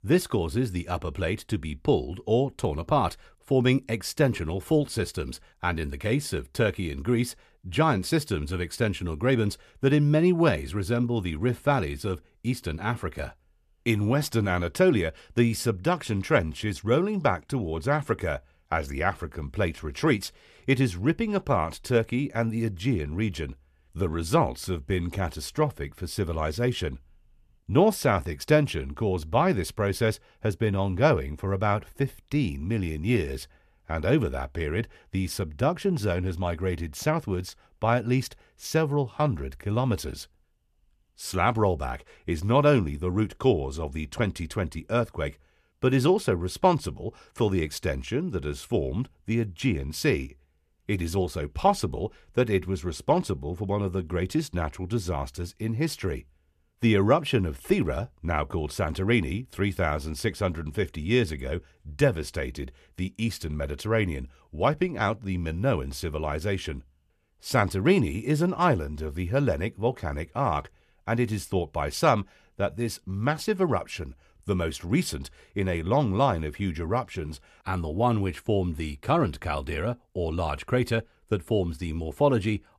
this causes the upper plate to be pulled or torn apart, forming extensional fault systems, and in the case of Turkey and Greece, giant systems of extensional grabens that in many ways resemble the rift valleys of eastern Africa. In western Anatolia, the subduction trench is rolling back towards Africa. As the African plate retreats, it is ripping apart Turkey and the Aegean region. The results have been catastrophic for civilization. North-south extension caused by this process has been ongoing for about 15 million years, and over that period, the subduction zone has migrated southwards by at least several hundred kilometers. Slab rollback is not only the root cause of the 2020 earthquake, but is also responsible for the extension that has formed the Aegean Sea. It is also possible that it was responsible for one of the greatest natural disasters in history. The eruption of Thera, now called Santorini, 3,650 years ago, devastated the eastern Mediterranean, wiping out the Minoan civilization. Santorini is an island of the Hellenic volcanic arc, and it is thought by some that this massive eruption the most recent in a long line of huge eruptions, and the one which formed the current caldera or large crater that forms the morphology